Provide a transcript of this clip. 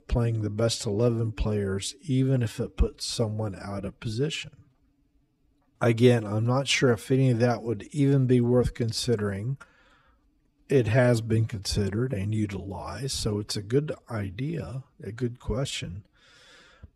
playing the best 11 players even if it puts someone out of position. Again, I'm not sure if any of that would even be worth considering. It has been considered and utilized, so it's a good idea, a good question.